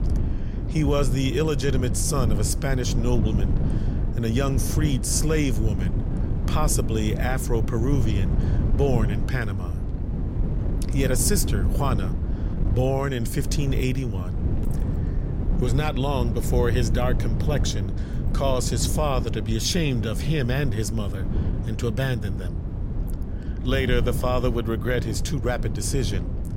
He was the illegitimate son of a Spanish nobleman and a young freed slave woman, possibly Afro Peruvian, born in Panama. He had a sister, Juana, born in 1581. It was not long before his dark complexion caused his father to be ashamed of him and his mother and to abandon them. Later, the father would regret his too rapid decision.